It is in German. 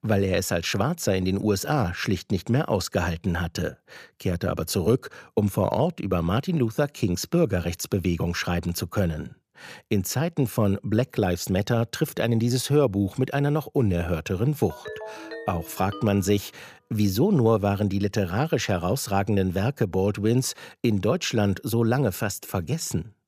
weil er es als Schwarzer in den USA schlicht nicht mehr ausgehalten hatte, kehrte aber zurück, um vor Ort über Martin Luther Kings Bürgerrechtsbewegung schreiben zu können. In Zeiten von Black Lives Matter trifft einen dieses Hörbuch mit einer noch unerhörteren Wucht. Auch fragt man sich, wieso nur waren die literarisch herausragenden Werke Baldwins in Deutschland so lange fast vergessen?